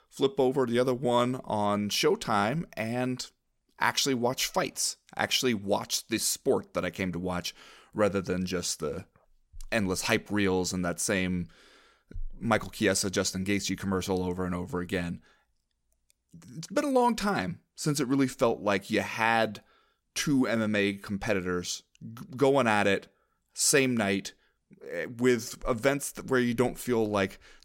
flip over the other one on showtime and actually watch fights actually watch the sport that i came to watch rather than just the Endless hype reels and that same Michael Chiesa, Justin Gacy commercial over and over again. It's been a long time since it really felt like you had two MMA competitors going at it same night with events where you don't feel like